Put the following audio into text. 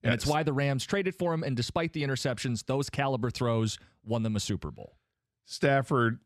and yes. it's why the Rams traded for him. And despite the interceptions, those caliber throws won them a Super Bowl. Stafford,